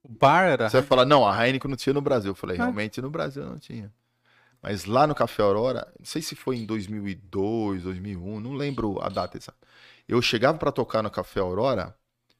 Barra. Você fala não, a Heineken não tinha no Brasil. Eu falei realmente ah. no Brasil não tinha, mas lá no Café Aurora, não sei se foi em 2002, 2001, não lembro a data. Exata. Eu chegava para tocar no Café Aurora,